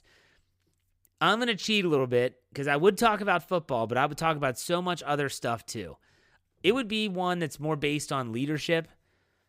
I'm going to cheat a little bit because I would talk about football, but I would talk about so much other stuff too. It would be one that's more based on leadership.